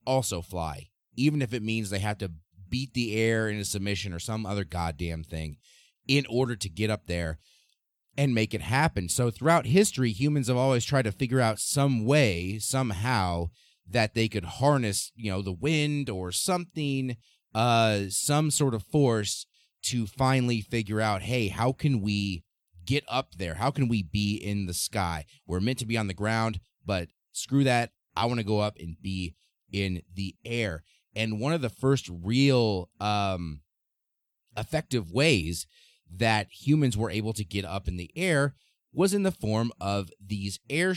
also fly even if it means they have to beat the air in a submission or some other goddamn thing in order to get up there and make it happen so throughout history humans have always tried to figure out some way somehow that they could harness you know the wind or something uh some sort of force to finally figure out hey how can we get up there how can we be in the sky we're meant to be on the ground but screw that i want to go up and be in the air and one of the first real um, effective ways that humans were able to get up in the air was in the form of these